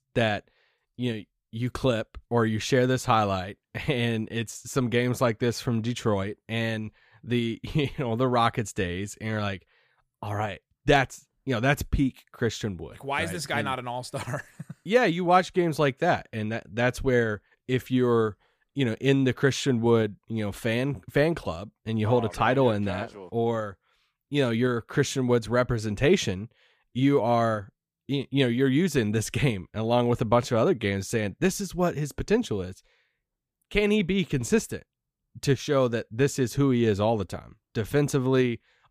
that you know you clip or you share this highlight and it's some games like this from detroit and the you know the rockets days and you're like all right that's you know that's peak christian wood like, why right? is this guy and, not an all-star yeah you watch games like that and that that's where if you're you know in the christian wood you know fan fan club and you oh, hold a I'm title in casual. that or you know you're christian wood's representation you are you know, you're using this game along with a bunch of other games, saying this is what his potential is. Can he be consistent to show that this is who he is all the time? Defensively,